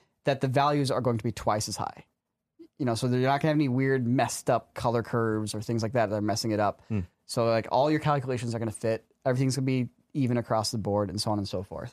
that the values are going to be twice as high. You know, so they're not going to have any weird messed up color curves or things like that that are messing it up. Mm. So, like all your calculations are gonna fit. Everything's gonna be even across the board and so on and so